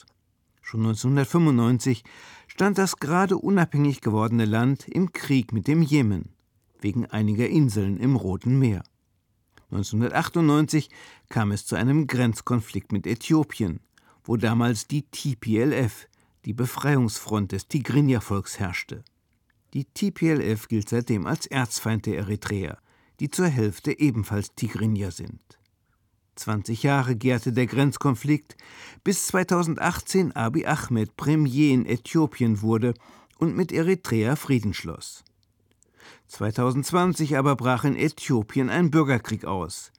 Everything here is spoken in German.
Schon 1995 stand das gerade unabhängig gewordene Land im Krieg mit dem Jemen, wegen einiger Inseln im Roten Meer. 1998 kam es zu einem Grenzkonflikt mit Äthiopien, wo damals die TPLF, die Befreiungsfront des Tigriniervolks, volks herrschte. Die TPLF gilt seitdem als Erzfeind der Eritreer, die zur Hälfte ebenfalls Tigrinier sind. 20 Jahre gärte der Grenzkonflikt, bis 2018 Abi Ahmed Premier in Äthiopien wurde und mit Eritrea Frieden schloss. 2020 aber brach in Äthiopien ein Bürgerkrieg aus,